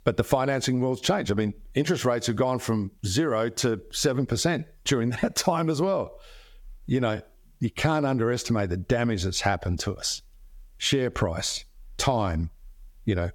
but the financing world's changed. I mean, interest rates have gone from zero to 7% during that time as well. You know, you can't underestimate the damage that's happened to us. Share price, time, you know,